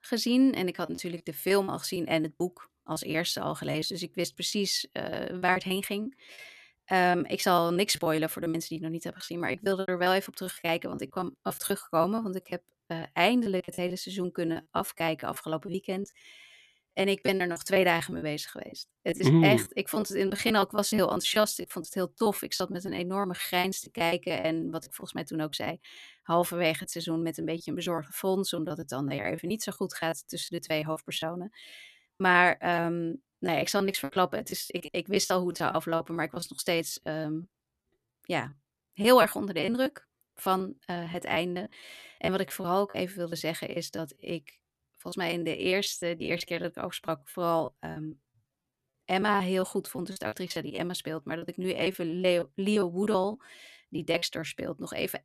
gezien. En ik had natuurlijk de film al gezien en het boek als eerste al gelezen. Dus ik wist precies uh, waar het heen ging. Um, ik zal niks spoilen voor de mensen die het nog niet hebben gezien. Maar ik wilde er wel even op terugkijken. Want ik kwam... Of teruggekomen. Want ik heb uh, eindelijk het hele seizoen kunnen afkijken. Afgelopen weekend. En ik ben er nog twee dagen mee bezig geweest. Het is mm. echt... Ik vond het in het begin al... Ik was heel enthousiast. Ik vond het heel tof. Ik zat met een enorme grijns te kijken. En wat ik volgens mij toen ook zei. Halverwege het seizoen met een beetje een bezorgd fonds. Omdat het dan daar even niet zo goed gaat tussen de twee hoofdpersonen. Maar... Um, Nee, ik zal niks verklappen. Het is, ik, ik wist al hoe het zou aflopen, maar ik was nog steeds um, ja, heel erg onder de indruk van uh, het einde. En wat ik vooral ook even wilde zeggen is dat ik, volgens mij, in de eerste, die eerste keer dat ik ook sprak, vooral um, Emma heel goed vond, dus de actrice die Emma speelt, maar dat ik nu even Leo, Leo Woodall, die Dexter speelt, nog even